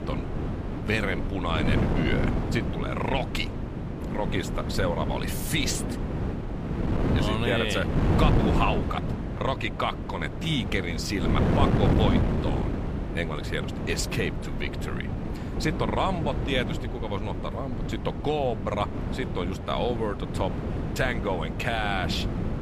on Verenpunainen yö. Sitten tulee Rocky. Rockista seuraava oli Fist. Ja no sitten niin. se Katuhaukat. Rocky 2, tiikerin silmä, pako voittoon. Englanniksi hienosti Escape to Victory. Sitten on Rambot, tietysti. Kuka voisi unohtaa Rambot? Sitten on Cobra. Sitten on just tämä Over the Top. Tango and Cash.